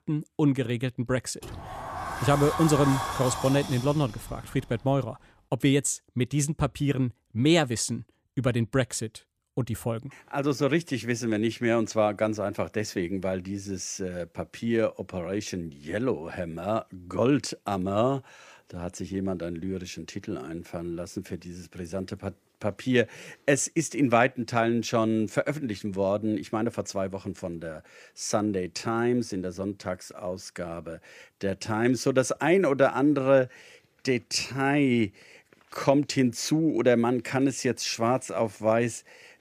ungeregelten Brexit. Ich habe unseren Korrespondenten in London gefragt, Friedbert Meurer, ob wir jetzt mit diesen Papieren mehr wissen über den Brexit und die Folgen. Also so richtig wissen wir nicht mehr und zwar ganz einfach deswegen, weil dieses äh, Papier Operation Yellowhammer, Goldhammer, da hat sich jemand einen lyrischen Titel einfallen lassen für dieses brisante Papier. Papier. Es ist in weiten Teilen schon veröffentlicht worden. Ich meine vor zwei Wochen von der Sunday Times, in der Sonntagsausgabe der Times. So das ein oder andere Detail kommt hinzu oder man kann es jetzt schwarz auf weiß